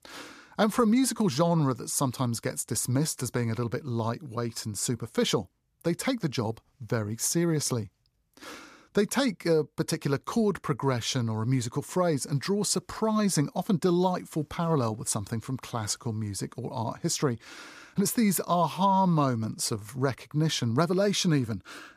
And for a musical genre that sometimes gets dismissed as being a little bit lightweight and superficial, they take the job very seriously. They take a particular chord progression or a musical phrase and draw a surprising, often delightful parallel with something from classical music or art history. And it's these aha moments of recognition, revelation even,